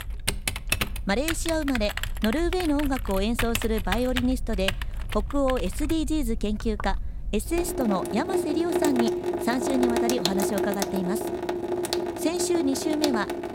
マレーシア生まれノルウェーの音楽を演奏するバイオリニストで北欧 SDGs 研究家 SS との山瀬里夫さんに三週にわたりお話を伺っています先週二週目は